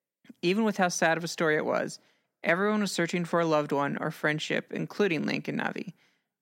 Even with how sad of a story it was, everyone was searching for a loved one or friendship, including Link and Navi.